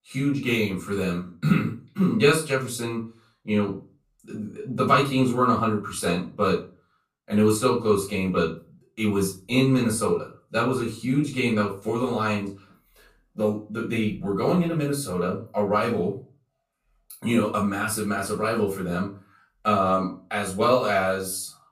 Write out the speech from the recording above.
huge game for them. yes, Jefferson, you know, the Vikings weren't 100%, but and it was still a close game, but it was in Minnesota. That was a huge game though for the Lions. The, the, they were going into Minnesota, a rival, you know, a massive massive rival for them, um, as well as